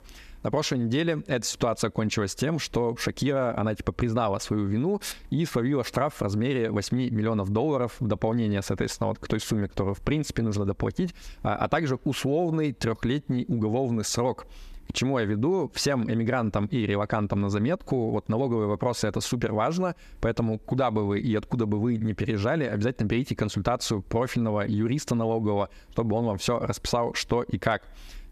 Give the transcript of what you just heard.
На прошлой неделе эта ситуация кончилась тем, что Шакира, она, типа, признала свою вину и словила штраф в размере 8 миллионов долларов в дополнение, соответственно, вот к той сумме, которую, в принципе, нужно доплатить, а, а также условный трехлетний уголовный срок. Чему я веду? Всем эмигрантам и релакантам на заметку, вот налоговые вопросы — это супер важно, поэтому куда бы вы и откуда бы вы не переезжали, обязательно берите консультацию профильного юриста налогового, чтобы он вам все расписал, что и как.